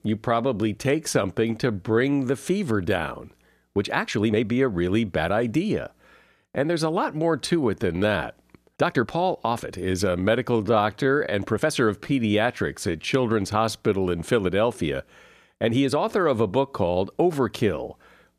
you probably take something to bring the fever down, which actually may be a really bad idea. And there's a lot more to it than that. Dr. Paul Offit is a medical doctor and professor of pediatrics at Children's Hospital in Philadelphia, and he is author of a book called Overkill: